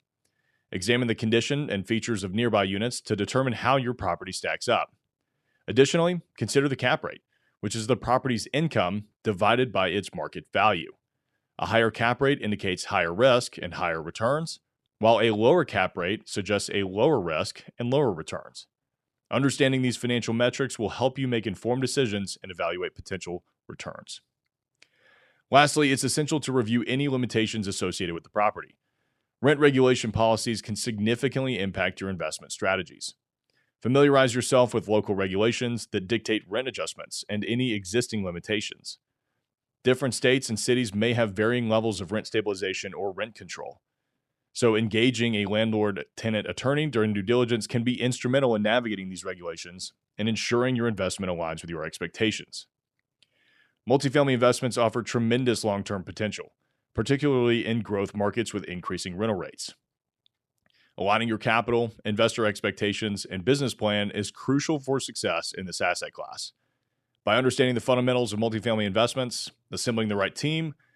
Examine the condition and features of nearby units to determine how your property stacks up. Additionally, consider the cap rate, which is the property's income divided by its market value. A higher cap rate indicates higher risk and higher returns. While a lower cap rate suggests a lower risk and lower returns. Understanding these financial metrics will help you make informed decisions and evaluate potential returns. Lastly, it's essential to review any limitations associated with the property. Rent regulation policies can significantly impact your investment strategies. Familiarize yourself with local regulations that dictate rent adjustments and any existing limitations. Different states and cities may have varying levels of rent stabilization or rent control. So, engaging a landlord tenant attorney during due diligence can be instrumental in navigating these regulations and ensuring your investment aligns with your expectations. Multifamily investments offer tremendous long term potential, particularly in growth markets with increasing rental rates. Aligning your capital, investor expectations, and business plan is crucial for success in this asset class. By understanding the fundamentals of multifamily investments, assembling the right team,